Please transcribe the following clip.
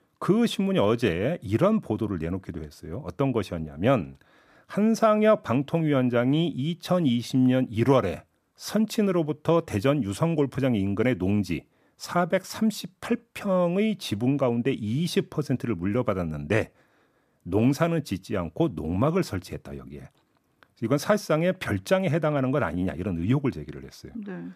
그 신문이 어제 이런 보도를 내놓기도 했어요. 어떤 것이었냐면 한상혁 방통위원장이 2020년 1월에 선친으로부터 대전 유성골프장 인근의 농지, 4 3 8 평의 지분 가운데 2 0를 물려받았는데 농사는 짓지 않고 농막을 설치했다 여기에 이건 사실상의 별장에 해당하는 건 아니냐 이런 의혹을 제기를 했어요. 네.